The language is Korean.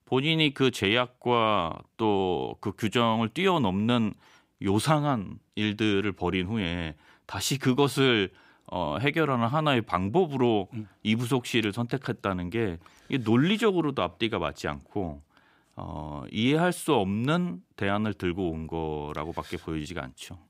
본인이 그 제약과 또그 규정을 뛰어넘는 요상한 일들을 벌인 후에 다시 그것을 해결하는 하나의 방법으로 이 부속실을 선택했다는 게 논리적으로도 앞뒤가 맞지 않고 어, 이해할 수 없는 대안을 들고 온 거라고밖에 보이지가 않죠.